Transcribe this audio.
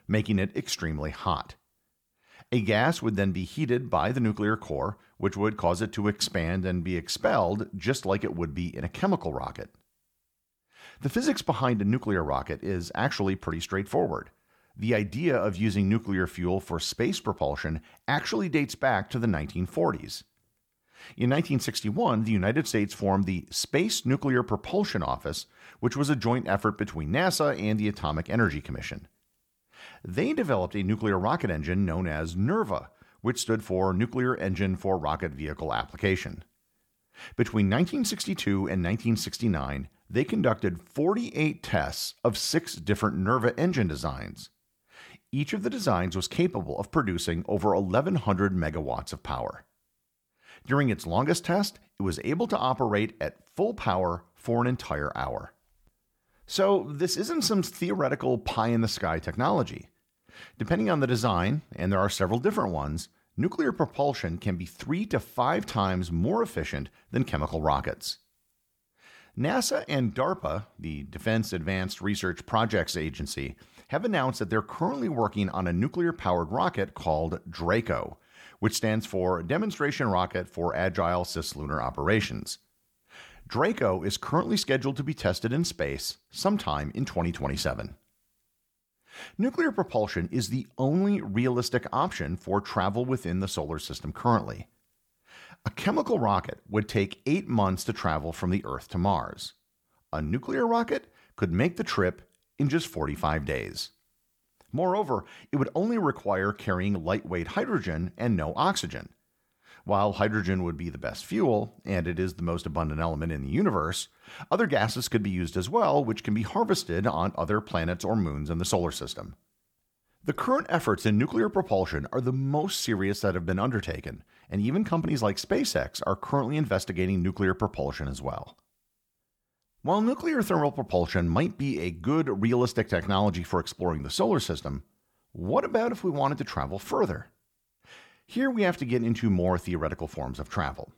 making it extremely hot. A gas would then be heated by the nuclear core, which would cause it to expand and be expelled, just like it would be in a chemical rocket. The physics behind a nuclear rocket is actually pretty straightforward. The idea of using nuclear fuel for space propulsion actually dates back to the 1940s. In 1961, the United States formed the Space Nuclear Propulsion Office, which was a joint effort between NASA and the Atomic Energy Commission. They developed a nuclear rocket engine known as NERVA, which stood for Nuclear Engine for Rocket Vehicle Application. Between 1962 and 1969, they conducted 48 tests of six different NERVA engine designs. Each of the designs was capable of producing over 1,100 megawatts of power. During its longest test, it was able to operate at full power for an entire hour. So, this isn't some theoretical pie in the sky technology. Depending on the design, and there are several different ones, nuclear propulsion can be three to five times more efficient than chemical rockets. NASA and DARPA, the Defense Advanced Research Projects Agency, have announced that they're currently working on a nuclear powered rocket called DRACO, which stands for Demonstration Rocket for Agile Cislunar Operations. DRACO is currently scheduled to be tested in space sometime in 2027. Nuclear propulsion is the only realistic option for travel within the solar system currently. A chemical rocket would take eight months to travel from the Earth to Mars. A nuclear rocket could make the trip in just 45 days. Moreover, it would only require carrying lightweight hydrogen and no oxygen. While hydrogen would be the best fuel, and it is the most abundant element in the universe, other gases could be used as well, which can be harvested on other planets or moons in the solar system. The current efforts in nuclear propulsion are the most serious that have been undertaken, and even companies like SpaceX are currently investigating nuclear propulsion as well. While nuclear thermal propulsion might be a good, realistic technology for exploring the solar system, what about if we wanted to travel further? Here we have to get into more theoretical forms of travel.